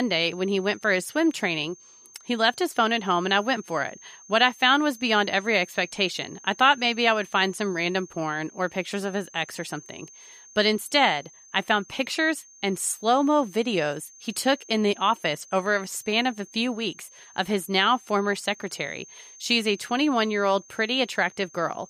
when he went for his swim training. He left his phone at home and I went for it. What I found was beyond every expectation. I thought maybe I would find some random porn or pictures of his ex or something. But instead, I found pictures and slow mo videos he took in the office over a span of a few weeks of his now former secretary. She is a 21 year old pretty attractive girl.